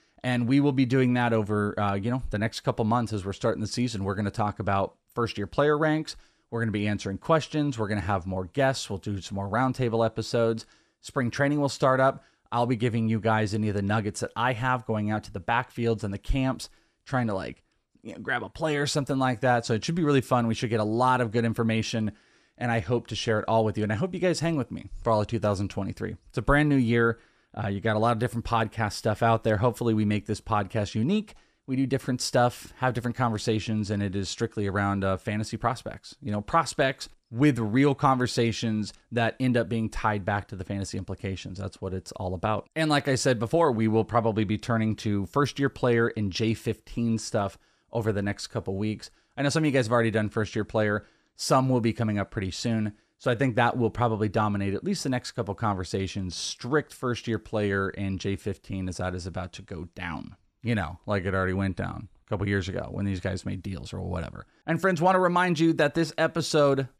and we will be doing that over uh, you know the next couple of months as we're starting the season we're going to talk about first year player ranks we're going to be answering questions we're going to have more guests we'll do some more roundtable episodes spring training will start up i'll be giving you guys any of the nuggets that i have going out to the backfields and the camps trying to like you know grab a player or something like that so it should be really fun we should get a lot of good information and I hope to share it all with you. And I hope you guys hang with me for all of 2023. It's a brand new year. Uh, you got a lot of different podcast stuff out there. Hopefully, we make this podcast unique. We do different stuff, have different conversations, and it is strictly around uh, fantasy prospects. You know, prospects with real conversations that end up being tied back to the fantasy implications. That's what it's all about. And like I said before, we will probably be turning to first year player and J15 stuff over the next couple weeks. I know some of you guys have already done first year player. Some will be coming up pretty soon, so I think that will probably dominate at least the next couple conversations. Strict first year player in J15, as that is about to go down, you know, like it already went down a couple years ago when these guys made deals or whatever. And friends, I want to remind you that this episode